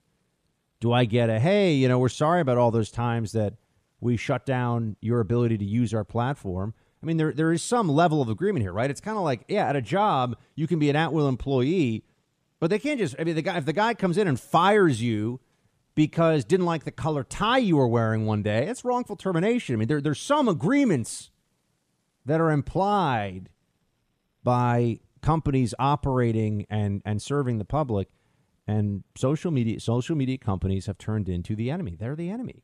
Do I get a hey, you know, we're sorry about all those times that we shut down your ability to use our platform. I mean there, there is some level of agreement here, right? It's kind of like, yeah, at a job, you can be an at will employee, but they can't just I mean the guy, if the guy comes in and fires you because didn't like the color tie you were wearing one day. It's wrongful termination. I mean there, there's some agreements that are implied by companies operating and, and serving the public and social media social media companies have turned into the enemy they're the enemy